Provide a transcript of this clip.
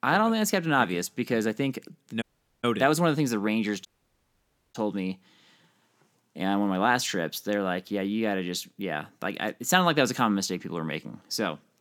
okay. think that's Captain Obvious because I think Noted. That was one of the things the Rangers told me on one of my last trips. They're like, Yeah, you gotta just yeah. Like it sounded like that was a common mistake people were making. So